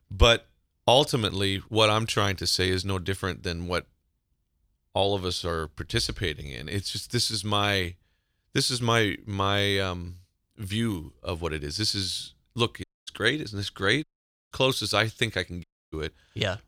But ultimately, what I'm trying to say is no different than what all of us are participating in. It's just, this is my this is my, my um, view of what it is this is look isn't this great isn't this great close as i think i can get it yeah